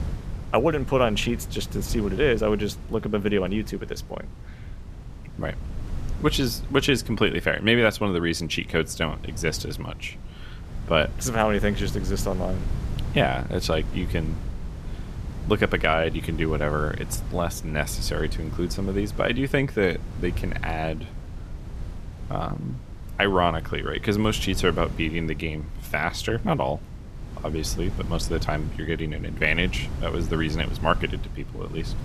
I wouldn't put on cheats just to see what it is. I would just look up a video on YouTube at this point, right? Which is which is completely fair. Maybe that's one of the reasons cheat codes don't exist as much. But because of how many things just exist online. Yeah, it's like you can look up a guide you can do whatever it's less necessary to include some of these but i do think that they can add um ironically right cuz most cheats are about beating the game faster not all obviously but most of the time you're getting an advantage that was the reason it was marketed to people at least